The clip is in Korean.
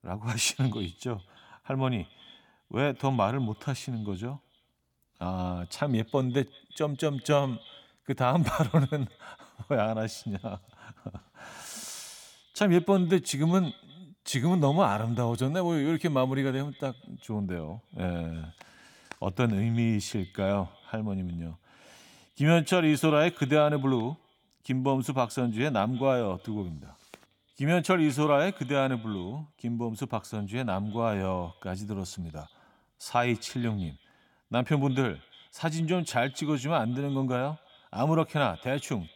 라고 하시는 거 있죠. 할머니, 왜더 말을 못 하시는 거죠? 아, 참 예뻤는데, 점점점, 그 다음 바로는 왜안 하시냐. 참 예뻤는데 지금은, 지금은 너무 아름다워졌네. 뭐 이렇게 마무리가 되면 딱 좋은데요. 예. 어떤 의미실까요? 할머님은요 김현철 이소라의 그대 안의 블루, 김범수 박선주의 남과여 두 곡입니다. 김현철 이소라의 그대 안의 블루, 김범수 박선주의 남과여까지 들었습니다. 4.276님. 남편분들, 사진 좀잘 찍어주면 안 되는 건가요? 아무렇게나 대충